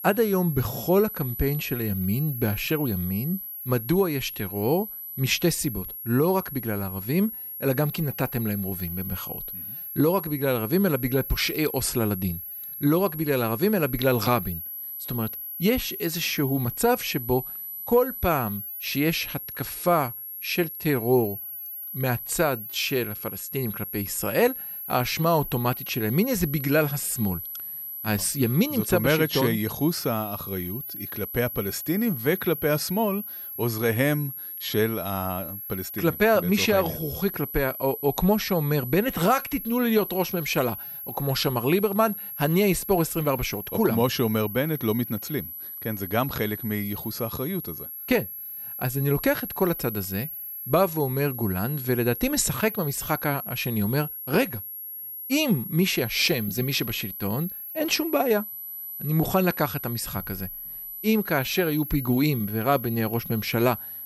עד היום בכל הקמפיין של הימין, באשר הוא ימין, מדוע יש טרור משתי סיבות, לא רק בגלל הערבים, אלא גם כי נתתם להם רובים, במכרות. Mm-hmm. לא רק בגלל ערבים, אלא בגלל פושעי אוסל אל-אדין. לא רק בגלל ערבים, אלא בגלל רבין. זאת אומרת, יש איזשהו מצב שבו כל פעם שיש התקפה של טרור מהצד של הפלסטינים כלפי ישראל, האשמה האוטומטית של ימינה זה בגלל השמאל. הימין נמצא בשלטון. זאת אומרת שייחוס האחריות היא כלפי הפלסטינים וכלפי השמאל, עוזריהם של הפלסטינים. כלפי, ה... כלפי ה... מי שהיה רוחי כלפי, או, או, או כמו שאומר בנט, רק תיתנו לי להיות ראש ממשלה. או כמו שאמר ליברמן, הנייה יספור 24 שעות, או כולם. או כמו שאומר בנט, לא מתנצלים. כן, זה גם חלק מייחוס האחריות הזה. כן. אז אני לוקח את כל הצד הזה, בא ואומר גולן, ולדעתי משחק במשחק השני, אומר, רגע. אם מי שאשם זה מי שבשלטון, אין שום בעיה. אני מוכן לקחת את המשחק הזה. אם כאשר היו פיגועים ורע בני ראש ממשלה,